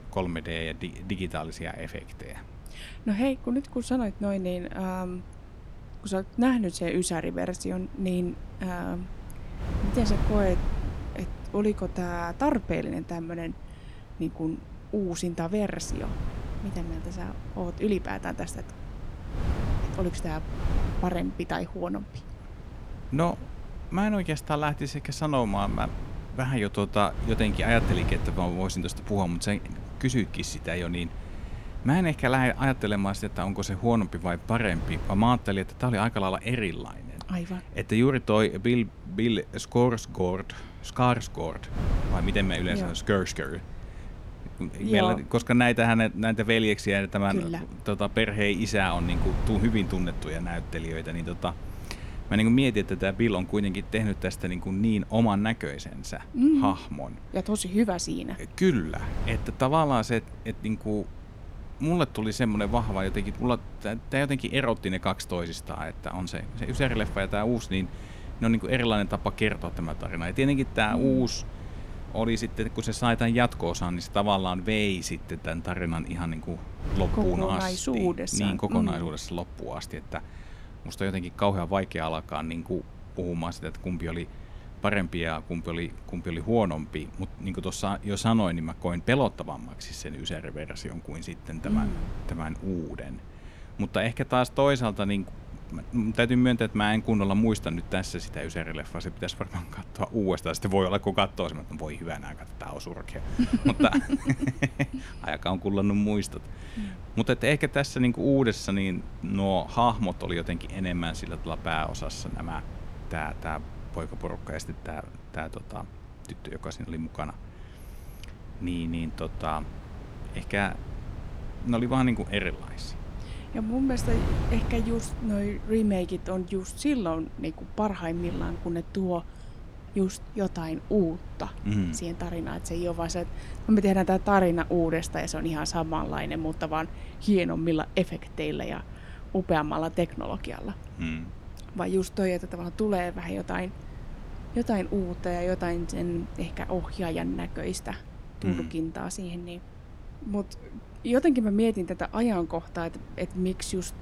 3D- ja digitaalisia efektejä. No hei, kun nyt kun sanoit noin, niin ähm, kun sä oot nähnyt sen ysäriversion, niin ähm, miten sä koet, että oliko tämä tarpeellinen tämmöinen niin uusinta versio? Mitä mieltä sä oot ylipäätään tästä, että et oliko tämä parempi tai huonompi? No mä en oikeastaan lähtisi ehkä sanomaan, mä vähän jo tota, jotenkin ajattelin, että mä voisin tuosta puhua, mutta se kysyitkin sitä jo, niin mä en ehkä lähde ajattelemaan sitä, että onko se huonompi vai parempi, vaan mä ajattelin, että tämä oli aika lailla erilainen. Aivan. Että juuri toi Bill, Bill Skarsgård, vai miten me yleensä sanotaan, Meillä, koska näitä, näitä veljeksiä ja tämän tota, perheen isä on niin kun, tuu hyvin tunnettuja näyttelijöitä, niin tota, mä niin mietin, että tämä Bill on kuitenkin tehnyt tästä niin, kun, niin oman näköisensä mm. hahmon. Ja tosi hyvä siinä. Ja, kyllä, että tavallaan se, että et, niin mulle tuli semmoinen vahva, tämä jotenkin erotti ne kaksi toisistaan, että on se, se ysr ja tämä uusi, niin ne on niin erilainen tapa kertoa tämä tarina. Ja tietenkin tämä mm. uusi oli sitten, että kun se sai tämän jatko niin se tavallaan vei sitten tämän tarinan ihan niin kuin loppuun asti. Niin, kokonaisuudessa mm. loppuun asti. Että musta on jotenkin kauhean vaikea alkaa niin kuin puhumaan sitä, että kumpi oli parempi ja kumpi oli, kumpi oli huonompi. Mutta niin kuin tuossa jo sanoin, niin mä koin pelottavammaksi sen yserversion kuin sitten tämän, mm. tämän uuden mutta ehkä taas toisaalta, niin, täytyy myöntää, että mä en kunnolla muista nyt tässä sitä Ysäri-leffaa, se pitäisi varmaan katsoa uudestaan, sitten voi olla, kun katsoo se, että no, voi hyvänä aika, että tämä mutta aika on kullannut muistot. Mutta ehkä tässä uudessa, niin nuo hahmot oli jotenkin enemmän sillä tavalla pääosassa nämä, tämä, tämä poikaporukka ja sitten tämä, tyttö, joka siinä oli mukana, niin, niin tota, ehkä ne oli vaan erilaisia. Ja mun mielestä ehkä just noi remakeit on just silloin niin kuin parhaimmillaan, kun ne tuo just jotain uutta mm-hmm. siihen tarinaan. Että se ei ole vaan se, että me tehdään tämä tarina uudesta ja se on ihan samanlainen, mutta vaan hienommilla efekteillä ja upeammalla teknologialla. Mm-hmm. Vai just toi, että tavallaan tulee vähän jotain, jotain uutta ja jotain sen ehkä ohjaajan näköistä tulkintaa mm-hmm. siihen. Niin, mutta jotenkin mä mietin tätä ajankohtaa, että, että miksi just